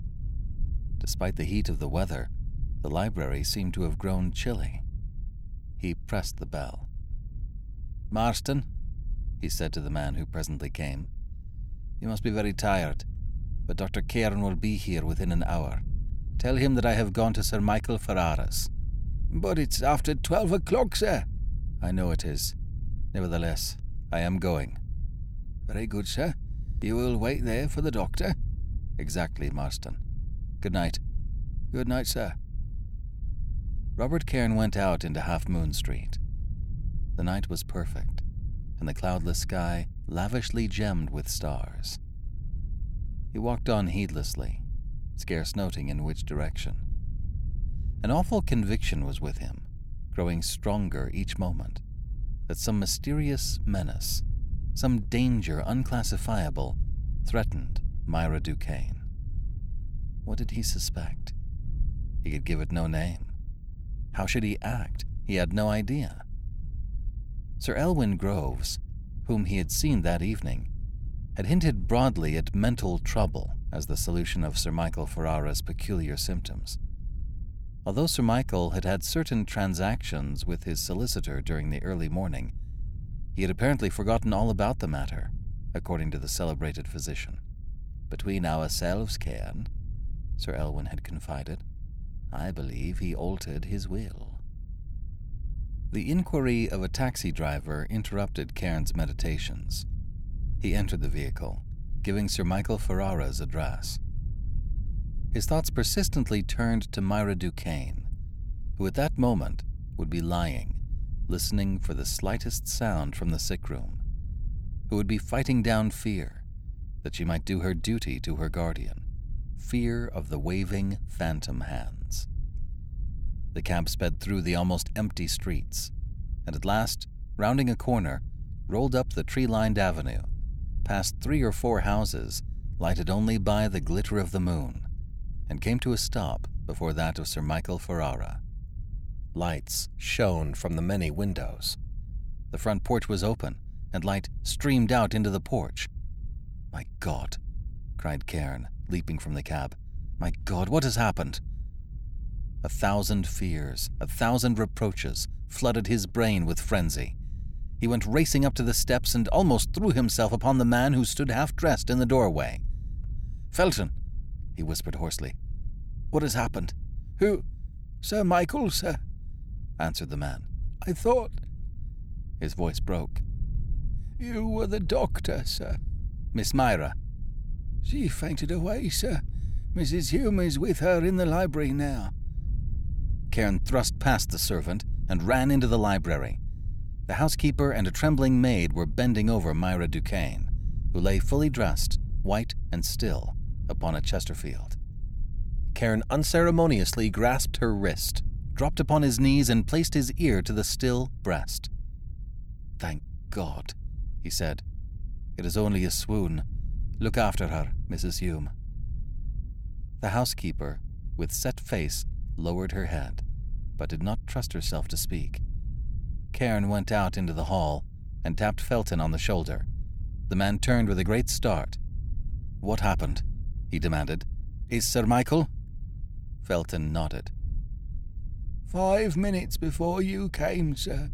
despite the heat of the weather. The library seemed to have grown chilly. He pressed the bell. Marston, he said to the man who presently came, You must be very tired, but Dr. Cairn will be here within an hour. Tell him that I have gone to Sir Michael Ferrara's. But it's after twelve o'clock, sir. I know it is. Nevertheless, I am going. Very good, sir. You will wait there for the doctor? Exactly, Marston. Good night. Good night, sir. Robert Cairn went out into Half Moon Street. The night was perfect, and the cloudless sky lavishly gemmed with stars. He walked on heedlessly, scarce noting in which direction. An awful conviction was with him, growing stronger each moment, that some mysterious menace, some danger unclassifiable, threatened Myra Duquesne. What did he suspect? He could give it no name. How should he act? He had no idea. Sir Elwin Groves, whom he had seen that evening, had hinted broadly at mental trouble as the solution of Sir Michael Ferrara's peculiar symptoms. Although Sir Michael had had certain transactions with his solicitor during the early morning, he had apparently forgotten all about the matter, according to the celebrated physician. Between ourselves, Cairn, Sir Elwin had confided. I believe he altered his will." The inquiry of a taxi driver interrupted Cairn's meditations. He entered the vehicle, giving Sir Michael Ferrara's address. His thoughts persistently turned to Myra Duquesne, who at that moment would be lying, listening for the slightest sound from the sick room, who would be fighting down fear that she might do her duty to her guardian. Fear of the waving phantom hands. The cab sped through the almost empty streets, and at last, rounding a corner, rolled up the tree lined avenue, past three or four houses, lighted only by the glitter of the moon, and came to a stop before that of Sir Michael Ferrara. Lights shone from the many windows. The front porch was open, and light streamed out into the porch. My God! cried Cairn. Leaping from the cab. My God, what has happened? A thousand fears, a thousand reproaches, flooded his brain with frenzy. He went racing up to the steps and almost threw himself upon the man who stood half dressed in the doorway. Felton, he whispered hoarsely. What has happened? Who? Sir Michael, sir, answered the man. I thought. His voice broke. You were the doctor, sir. Miss Myra. She fainted away, sir. Mrs. Hume is with her in the library now. Cairn thrust past the servant and ran into the library. The housekeeper and a trembling maid were bending over Myra Duquesne, who lay fully dressed, white and still, upon a Chesterfield. Cairn unceremoniously grasped her wrist, dropped upon his knees, and placed his ear to the still breast. Thank God, he said, it is only a swoon. Look after her, Mrs. Hume. The housekeeper, with set face, lowered her head, but did not trust herself to speak. Cairn went out into the hall and tapped Felton on the shoulder. The man turned with a great start. What happened? he demanded. Is Sir Michael? Felton nodded. Five minutes before you came, sir.